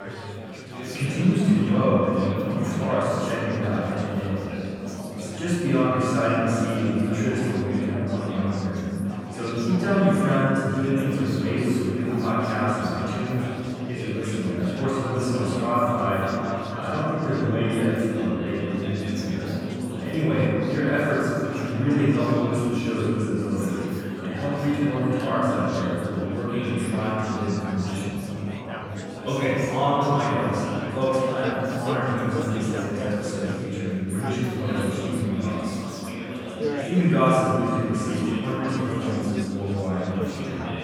It continues to grow, and more guitarists are checking it out every day. It's just beyond exciting to see the interest in what we have going on here. So, keep telling your friends and doing things like rate or review the podcast on iTunes if you listen there. Of course, if you listen on Spotify, uh, I don't think there's a way yet to uh, rate or review anything there. Uh, anyway, your efforts can really help boost the show's visibility and help reach more guitarists out there who are working and trying to live as musicians. Okay, on with my guest. Folks, I am honored to present this latest episode featuring British composer Stephen Goss. Stephen Gosse's music receives hundreds of performances worldwide each year.